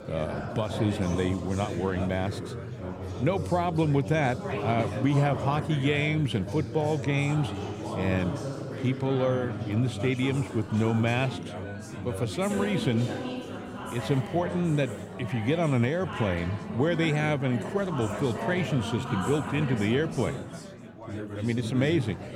buses and they were not wearing masks. No problem with that. Uh, we have hockey games and football games, and people are in the stadiums with no masks. But for some reason, it's important that if you get on an airplane where they have an incredible filtration system built into the airplane. I mean, it's amazing.